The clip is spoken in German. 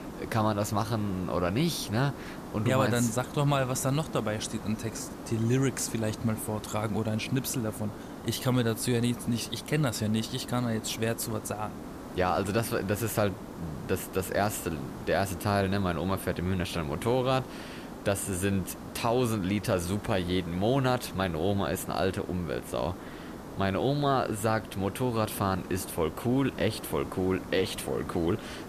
kann man das machen oder nicht, ne? Und ja, du meinst, aber dann sag doch mal, was da noch dabei steht im Text, die Lyrics vielleicht mal vortragen oder ein Schnipsel davon. Ich kann mir dazu ja nicht, ich kenne das ja nicht, ich kann da jetzt schwer zu was sagen. Ja, also das, das ist halt das, das erste, der erste Teil, ne, meine Oma fährt München, im Hühnerstein Motorrad. Das sind 1000 Liter super jeden Monat. Meine Oma ist eine alte Umweltsau. Meine Oma sagt Motorradfahren ist voll cool. Echt voll cool. Echt voll cool.